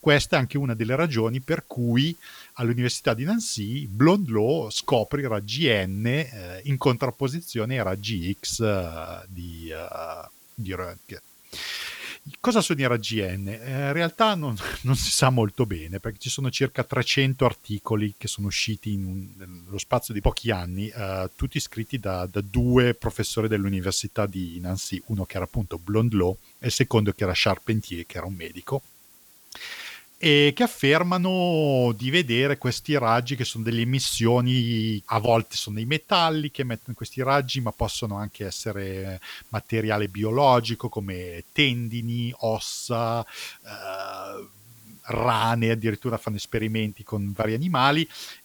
questa è anche una delle ragioni per cui all'Università di Nancy Blondelot scopre i raggi N eh, in contrapposizione ai raggi X. Di, uh, di Röntgen. Cosa significa GN? Eh, in realtà non, non si sa molto bene perché ci sono circa 300 articoli che sono usciti in un, nello spazio di pochi anni, uh, tutti scritti da, da due professori dell'Università di Nancy, uno che era appunto Blondelot e il secondo che era Charpentier, che era un medico. E che affermano di vedere questi raggi che sono delle emissioni a volte sono dei metalli che emettono questi raggi, ma possono anche essere materiale biologico come tendini, ossa, eh, rane addirittura fanno esperimenti con vari animali.